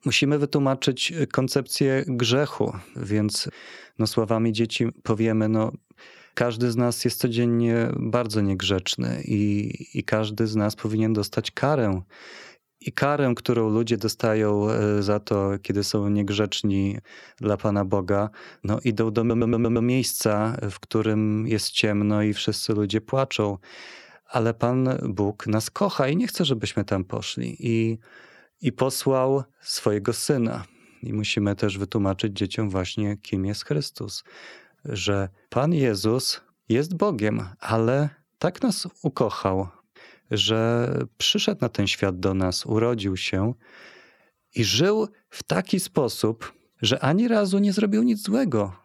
Musimy wytłumaczyć koncepcję grzechu, więc no, słowami dzieci powiemy, no każdy z nas jest codziennie bardzo niegrzeczny i, i każdy z nas powinien dostać karę. I karę, którą ludzie dostają za to, kiedy są niegrzeczni dla Pana Boga, no idą do miejsca, w którym jest ciemno i wszyscy ludzie płaczą, ale Pan Bóg nas kocha i nie chce, żebyśmy tam poszli. I i posłał swojego syna. I musimy też wytłumaczyć dzieciom, właśnie kim jest Chrystus, że Pan Jezus jest Bogiem, ale tak nas ukochał, że przyszedł na ten świat do nas, urodził się i żył w taki sposób, że ani razu nie zrobił nic złego.